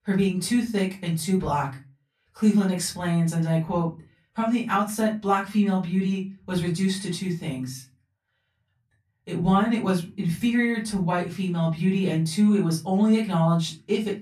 for being too thick and too Black. Cleveland explains, and I quote From the outset, Black female beauty was reduced to two things. It, one, it was inferior to white female beauty, and two, it was only acknowledged if it